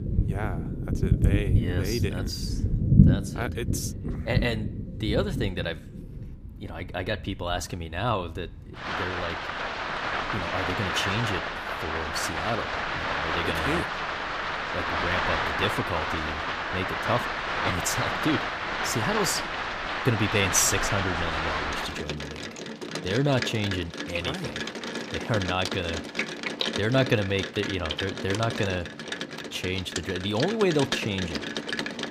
Yeah, that's it. They, yes, they didn't. That's, that's that, it. It's... And, and the other thing that I've, you know, I, I got people asking me now that they're like, you know, are they going to change it for Seattle now? Are they, they going like, to like ramp up the difficulty, make it tougher? And it's like, dude. Seattle's gonna be paying six hundred million dollars to join the league. They're not changing anything. Right. They are not gonna. They're not gonna make the. You know they're, they're not gonna change the draft. The only way they'll change it,